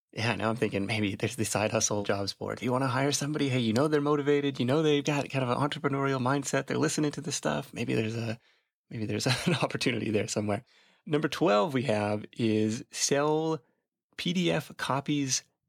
Yeah. Now I'm thinking maybe there's the side hustle jobs board. You want to hire somebody. Hey, you know, they're motivated. You know, they've got kind of an entrepreneurial mindset. They're listening to this stuff. Maybe there's a, maybe there's an opportunity there somewhere. Number 12 we have is sell PDF copies